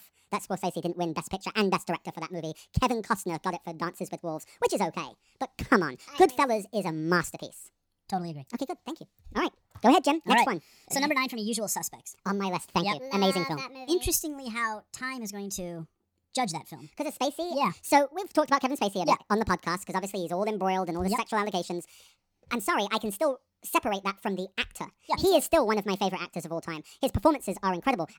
that Scorsese didn't win Best Picture and Best Director for that movie. Kevin Costner got it for Dances with Wolves, which is okay. But come on. I Goodfellas agree. is a masterpiece. Totally agree. Okay, good. Thank you. All right. Go ahead, Jim. Next right. one. So number nine from Usual Suspects. On my list. Thank yep. you. Amazing Love film. That movie. Interestingly, how time is going to judge that film. Because of Spacey. Yeah. So we've talked about Kevin Spacey a yeah. bit on the podcast, because obviously he's all embroiled and all the yep. sexual allegations. I'm sorry, I can still separate that from the actor. Yeah, he is still one of my favorite actors of all time. His performances are incredible.